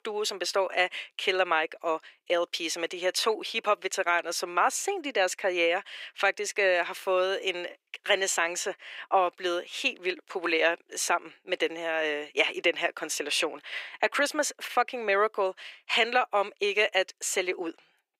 duo, som består af Killer Mike og L.P., som er de her to hip veteraner, som meget sent i deres karriere faktisk øh, har fået en renaissance og blevet helt vildt populære sammen med den her, øh, ja, i den her konstellation. A Christmas Fucking Miracle handler om ikke at sælge ud.